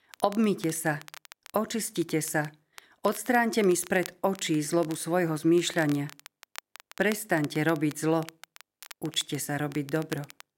Obmite sa, očistite sa, odstráňte mi spred očí zlobu svojho zmýšľania. Prestaňte robiť zlo, učte sa robiť dobro.